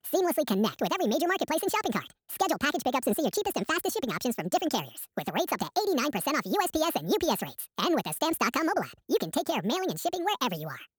seamlessly connect with every major marketplace and shopping cart. Schedule package pickups and see your cheapest and fastest shipping options from different carriers. With rates up to 89% off USPS and UPS rates. And with the Stamps.com mobile app, you can take care of mailing and shipping wherever you are.